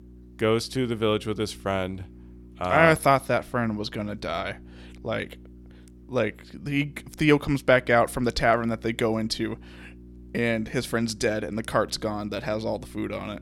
goes to the village with his friend. Uh, I thought that friend was going to die. Like like the Theo comes back out from the tavern that they go into and his friend's dead and the cart's gone that has all the food on